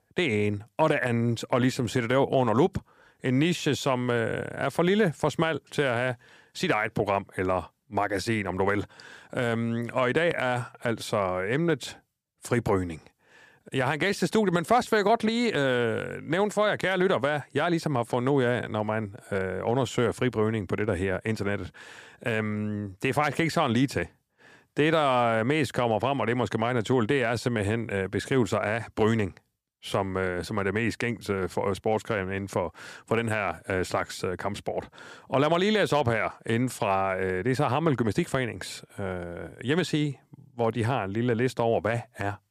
det ene og det andet, og ligesom sætter det under lup. En niche, som øh, er for lille, for smal til at have sit eget program, eller magasin, om du vil. Øhm, og i dag er altså emnet Fribryning. Jeg har en gæst studiet, men først vil jeg godt lige øh, nævne for jer, kære lytter, hvad jeg ligesom har fundet ud af, når man øh, undersøger fribrøgning på det der her internettet. Øhm, det er faktisk ikke sådan lige til. Det, der mest kommer frem, og det er måske meget naturligt, det er simpelthen øh, beskrivelser af brygning. Som, øh, som er det mest for sportskræven inden for, for den her øh, slags øh, kampsport. Og lad mig lige læse op her inden fra, øh, det er så Hammel Gymnastikforenings øh, hjemmeside, hvor de har en lille liste over, hvad er